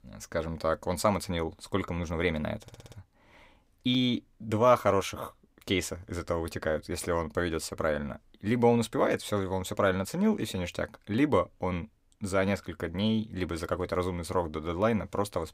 скажем так он сам оценил сколько ему нужно времени на это и два хороших кейса из этого вытекают если он поведется правильно либо он успевает, все, он все правильно оценил, и все ништяк, либо он за несколько дней, либо за какой-то разумный срок до дедлайна просто вас